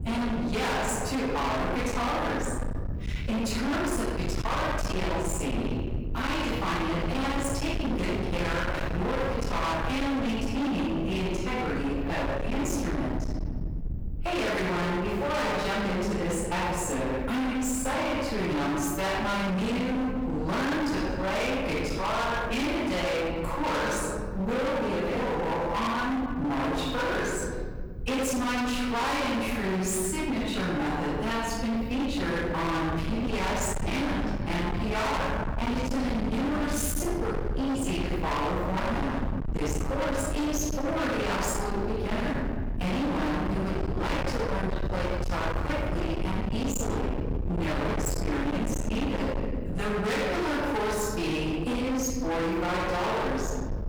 and yes, to our guitars. In terms of guitar TLC, I define it as taking good care of your guitar and maintaining the integrity of the instrument. Hey everyone, before I jump into this episode, I'm excited to announce that my new Learn to Play Guitar in a Day course Will be available on March 1st. It's my tried and true signature method that's been featured on PBS and NPR, and it's in a newer, super easy to follow format. This course is for the absolute beginner anyone who would like to learn to play guitar quickly and easily, no experience needed. The regular course fee is $45